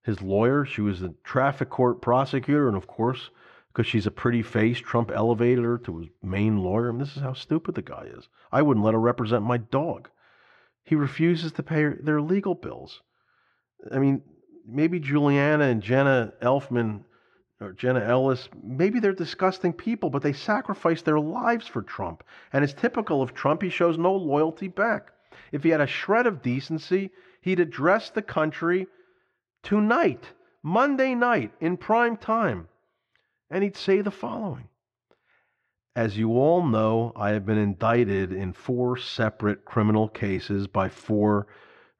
his lawyer. She was the traffic court prosecutor. And of course, because she's a pretty face, Trump elevated her to his main lawyer. I and mean, this is how stupid the guy is. I wouldn't let her represent my dog. He refuses to pay her their legal bills. I mean, Maybe Juliana and Jenna Elfman or Jenna Ellis, maybe they're disgusting people, but they sacrificed their lives for Trump. And as typical of Trump, he shows no loyalty back. If he had a shred of decency, he'd address the country tonight, Monday night in prime time. And he'd say the following As you all know, I have been indicted in four separate criminal cases by four